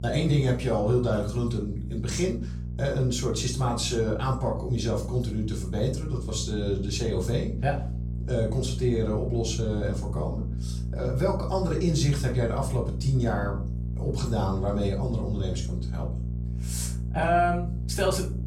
Nou, één ding heb je al heel duidelijk genoemd in, in het begin. Een soort systematische aanpak om jezelf continu te verbeteren. Dat was de, de COV. Ja. Uh, constateren, oplossen en voorkomen. Uh, welke andere inzichten heb jij de afgelopen tien jaar opgedaan. waarmee je andere ondernemers kunt helpen? Um, stel,